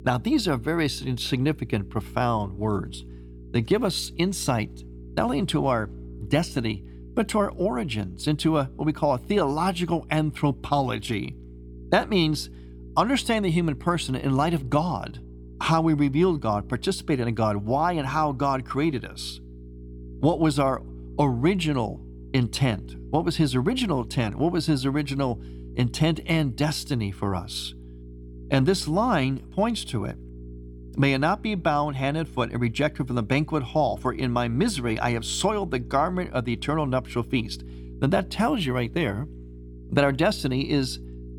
Now these are very significant, profound words that give us insight, not only into our destiny, but to our origins, into a, what we call a theological anthropology. That means understand the human person in light of God, how we revealed God, participated in God, why and how God created us. What was our original intent? What was his original intent? What was his original intent and destiny for us? And this line points to it. May I not be bound hand and foot and rejected from the banquet hall, for in my misery I have soiled the garment of the eternal nuptial feast. Then that tells you right there that our destiny is